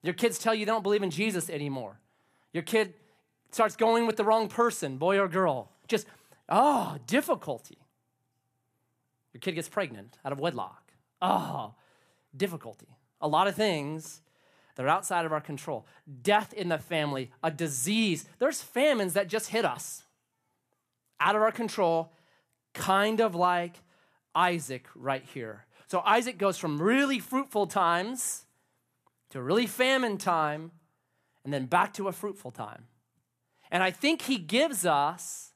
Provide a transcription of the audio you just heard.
your kids tell you they don't believe in jesus anymore your kid starts going with the wrong person boy or girl just oh difficulty your kid gets pregnant out of wedlock oh Difficulty, a lot of things that are outside of our control. Death in the family, a disease. There's famines that just hit us out of our control, kind of like Isaac right here. So Isaac goes from really fruitful times to really famine time and then back to a fruitful time. And I think he gives us